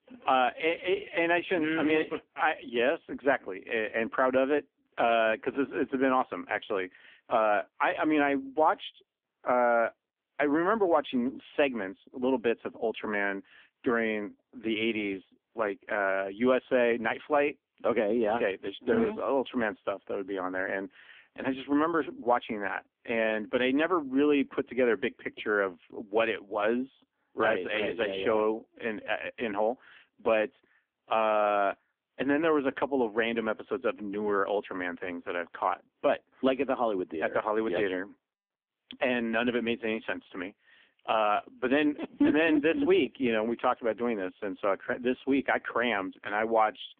uh, and, and I shouldn't. Snoop. I mean, I, I, yes, exactly, and, and proud of it because uh, it's been awesome. Actually, uh, I I mean, I watched. Uh, I remember watching segments, little bits of Ultraman during the eighties, like uh, USA Night Flight. Okay, yeah, okay. There, there mm-hmm. was Ultraman stuff that would be on there, and and I just remember watching that. And, but I never really put together a big picture of what it was right, as right, a as yeah, show yeah. in, in whole. But, uh, and then there was a couple of random episodes of newer Ultraman things that I've caught, but like at the Hollywood Theater, at the Hollywood yep. Theater, and none of it makes any sense to me. Uh, but then, and then this week, you know, we talked about doing this. And so I cr- this week I crammed and I watched.